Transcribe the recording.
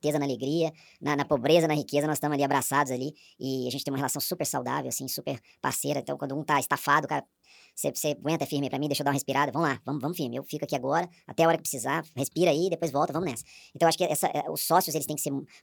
na alegria, na, na pobreza, na riqueza, nós estamos ali abraçados ali e a gente tem uma relação super saudável, assim, super parceira. Então, quando um tá estafado, o cara você é firme para mim deixa eu dar uma respirada vamos lá vamos vamos firme eu fico aqui agora até a hora que precisar respira aí depois volta vamos nessa Então eu acho que essa os sócios eles têm que ser